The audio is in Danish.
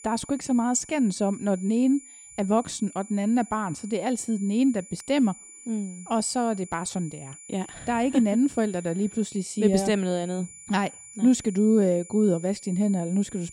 der er sgu ikke så meget skændelse om, når den ene er voksen, og den anden er barn. Så det er altid den ene, der bestemmer, mm. og så er det bare sådan, det er. Ja. Der er ikke en anden forælder, der lige pludselig siger... Vil bestemme noget andet. Nej. Nej. Nu skal du øh, gå ud og vaske dine hænder, eller nu skal du